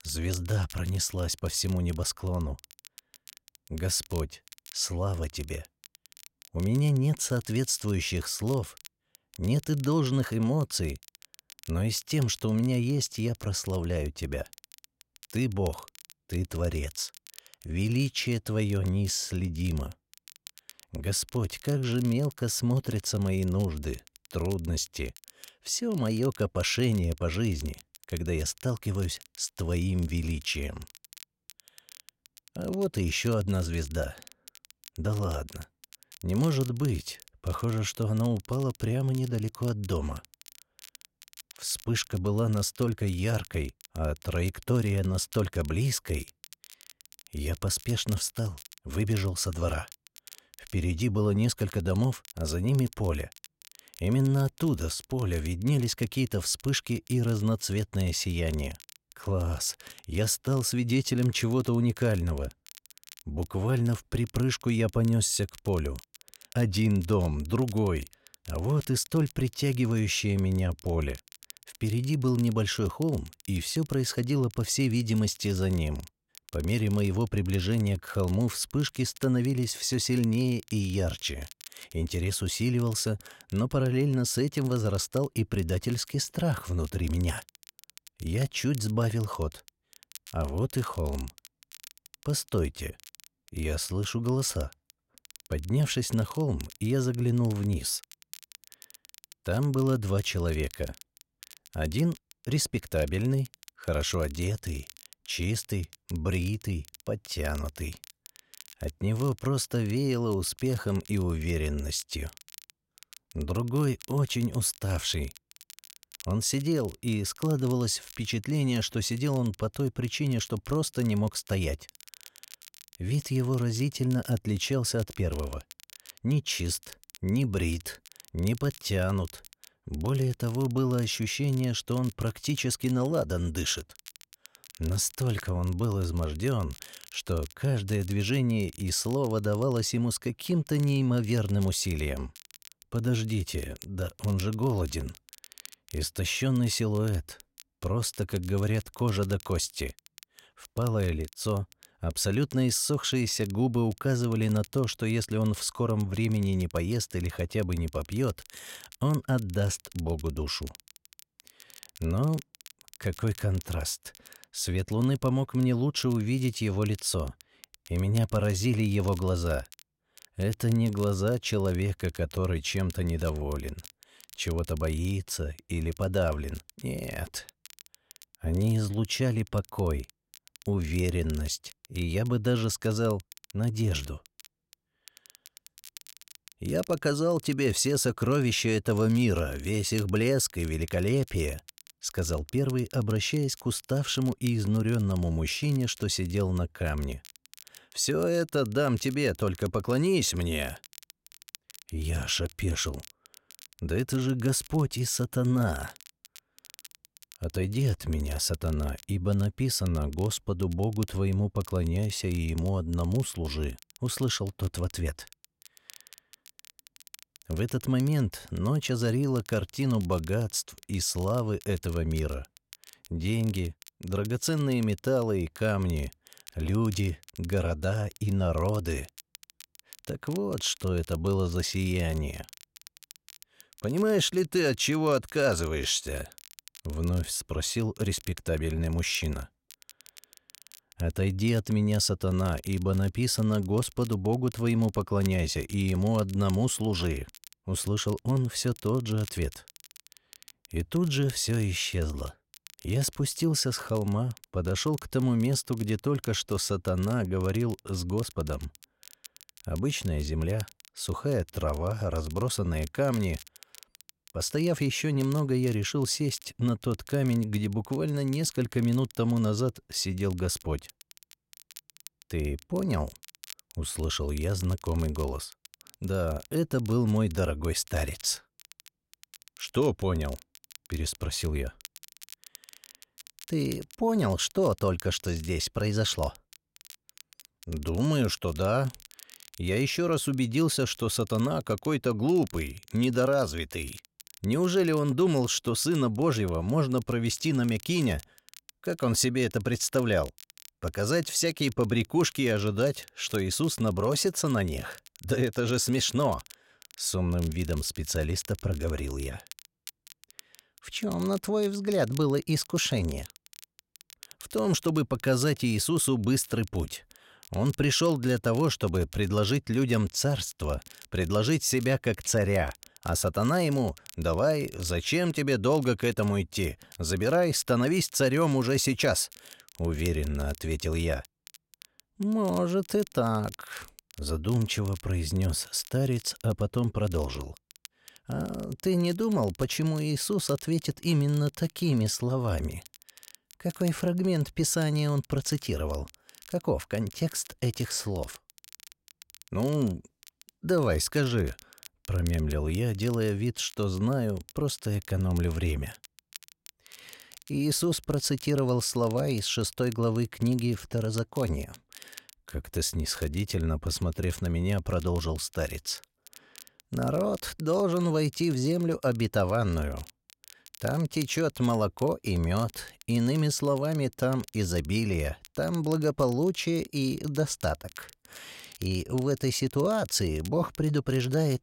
звезда пронеслась по всему небосклону. Господь, слава Тебе! У меня нет соответствующих слов, нет и должных эмоций, но и с тем, что у меня есть, я прославляю Тебя. Ты Бог, Ты Творец, величие Твое неисследимо. Господь, как же мелко смотрятся мои нужды, трудности — все мое копошение по жизни, когда я сталкиваюсь с твоим величием. А вот и еще одна звезда. Да ладно, не может быть, похоже, что она упала прямо недалеко от дома. Вспышка была настолько яркой, а траектория настолько близкой. Я поспешно встал, выбежал со двора. Впереди было несколько домов, а за ними поле, Именно оттуда, с поля, виднелись какие-то вспышки и разноцветное сияние. «Класс! Я стал свидетелем чего-то уникального!» Буквально в припрыжку я понесся к полю. Один дом, другой. А вот и столь притягивающее меня поле. Впереди был небольшой холм, и все происходило по всей видимости за ним. По мере моего приближения к холму вспышки становились все сильнее и ярче. Интерес усиливался, но параллельно с этим возрастал и предательский страх внутри меня. Я чуть сбавил ход. А вот и холм. «Постойте, я слышу голоса». Поднявшись на холм, я заглянул вниз. Там было два человека. Один — респектабельный, хорошо одетый, чистый, бритый, подтянутый. От него просто веяло успехом и уверенностью. Другой очень уставший. Он сидел, и складывалось впечатление, что сидел он по той причине, что просто не мог стоять. Вид его разительно отличался от первого. Не чист, не брит, не подтянут. Более того, было ощущение, что он практически наладан дышит. Настолько он был изможден, что каждое движение и слово давалось ему с каким-то неимоверным усилием. Подождите, да он же голоден. Истощенный силуэт, просто, как говорят, кожа до да кости. Впалое лицо, абсолютно иссохшиеся губы указывали на то, что если он в скором времени не поест или хотя бы не попьет, он отдаст Богу душу. Но какой контраст! Свет луны помог мне лучше увидеть его лицо, и меня поразили его глаза. Это не глаза человека, который чем-то недоволен, чего-то боится или подавлен. Нет. Они излучали покой, уверенность, и я бы даже сказал, надежду. Я показал тебе все сокровища этого мира, весь их блеск и великолепие сказал первый, обращаясь к уставшему и изнуренному мужчине, что сидел на камне. Все это дам тебе, только поклонись мне. Я пешил. Да это же Господь и Сатана. Отойди от меня, Сатана, ибо написано Господу Богу твоему поклоняйся и ему одному служи, услышал тот в ответ. В этот момент ночь озарила картину богатств и славы этого мира. Деньги, драгоценные металлы и камни, люди, города и народы. Так вот, что это было за сияние. Понимаешь ли ты, от чего отказываешься? Вновь спросил респектабельный мужчина. Отойди от меня, сатана, ибо написано Господу Богу твоему поклоняйся и ему одному служи. Услышал он все тот же ответ. И тут же все исчезло. Я спустился с холма, подошел к тому месту, где только что Сатана говорил с Господом. Обычная земля, сухая трава, разбросанные камни. Постояв еще немного, я решил сесть на тот камень, где буквально несколько минут тому назад сидел Господь. Ты понял? Услышал я знакомый голос. «Да, это был мой дорогой старец». «Что понял?» — переспросил я. «Ты понял, что только что здесь произошло?» «Думаю, что да. Я еще раз убедился, что сатана какой-то глупый, недоразвитый. Неужели он думал, что сына Божьего можно провести на Мекине, как он себе это представлял, показать всякие побрякушки и ожидать, что Иисус набросится на них?» Да это же смешно, с умным видом специалиста проговорил я. В чем, на твой взгляд, было искушение? В том, чтобы показать Иисусу быстрый путь. Он пришел для того, чтобы предложить людям царство, предложить себя как царя, а сатана ему ⁇ Давай, зачем тебе долго к этому идти? Забирай, становись царем уже сейчас ⁇ уверенно ответил я. Может и так. Задумчиво произнес старец, а потом продолжил. А ты не думал, почему Иисус ответит именно такими словами? Какой фрагмент Писания Он процитировал? Каков контекст этих слов? Ну, давай, скажи, промемлил я, делая вид, что знаю, просто экономлю время. Иисус процитировал слова из шестой главы книги Второзакония. Как-то снисходительно, посмотрев на меня, продолжил старец. «Народ должен войти в землю обетованную. Там течет молоко и мед, иными словами, там изобилие, там благополучие и достаток. И в этой ситуации Бог предупреждает